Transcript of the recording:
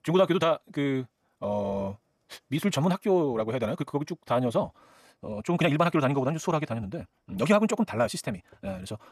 중고등학교도 다그어 미술 전문학교라고 해야 되나요? 그 그거를 쭉 다녀서 어 조금 그냥 일반학교를 다닌 것보다는 좀 수월하게 다녔는데 여기 하고는 조금 달라요 시스템이. 네, 그래서